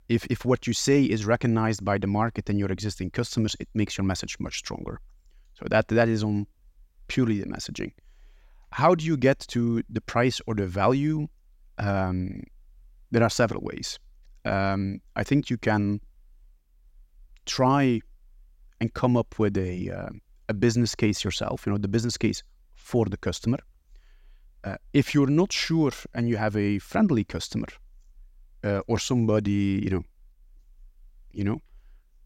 if if what you say is recognized by the market and your existing customers it makes your message much stronger so that that is on Purely the messaging. How do you get to the price or the value? Um, there are several ways. Um, I think you can try and come up with a, uh, a business case yourself. You know the business case for the customer. Uh, if you're not sure and you have a friendly customer uh, or somebody, you know, you know.